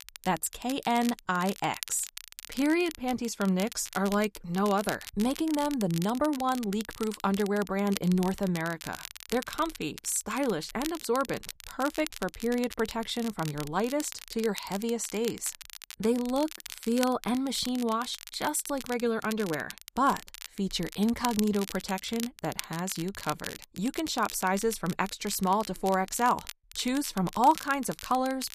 That's K N I X. Period panties from NYX are like no other, making them the number one leak proof underwear brand in North America. They're comfy, stylish, and absorbent, perfect for period protection from your lightest to your heaviest days. They look, feel, and machine wash just like regular underwear, but feature incognito protection that has you covered. You can shop sizes from extra small to 4XL. Choose from all kinds of colors,